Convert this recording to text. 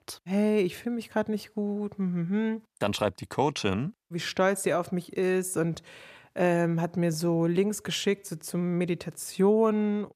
hey, ich fühle mich gerade nicht gut, dann schreibt die Coachin, wie stolz sie auf mich ist und ähm, hat mir so Links geschickt, so zum Meditation.